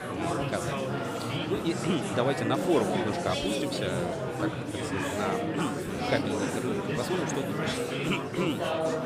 показатели. Ну, и давайте на форум немножко опустимся, так, так сказать, на кабельный рынок, и посмотрим, что тут пишут.